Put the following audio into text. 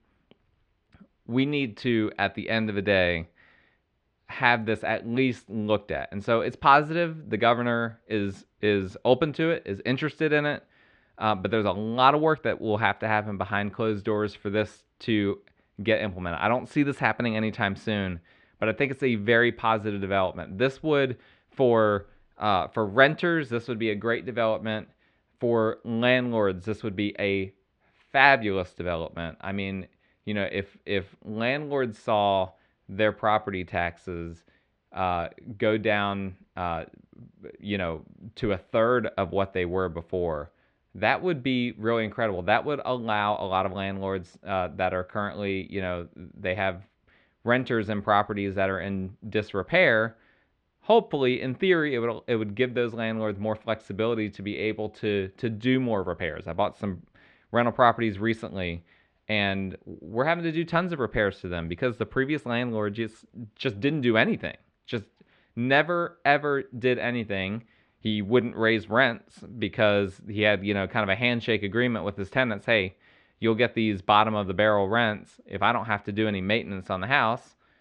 We need to, at the end of the day, have this at least looked at. And so it's positive the governor is is open to it, is interested in it. Uh, but there's a lot of work that will have to happen behind closed doors for this to get implemented. I don't see this happening anytime soon. But I think it's a very positive development. This would, for uh, for renters, this would be a great development. For landlords, this would be a fabulous development. I mean, you know, if if landlords saw their property taxes uh, go down, uh, you know, to a third of what they were before, that would be really incredible. That would allow a lot of landlords uh, that are currently, you know, they have renters and properties that are in disrepair hopefully in theory it would, it would give those landlords more flexibility to be able to to do more repairs I bought some rental properties recently and we're having to do tons of repairs to them because the previous landlord just just didn't do anything just never ever did anything he wouldn't raise rents because he had you know kind of a handshake agreement with his tenants hey you'll get these bottom of the barrel rents if i don't have to do any maintenance on the house